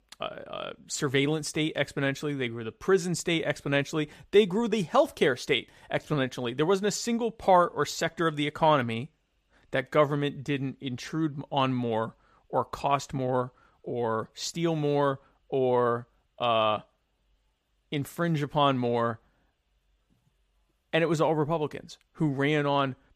Uh, uh, surveillance state exponentially. They grew the prison state exponentially. They grew the healthcare state exponentially. There wasn't a single part or sector of the economy that government didn't intrude on more or cost more or steal more or uh, infringe upon more. And it was all Republicans who ran on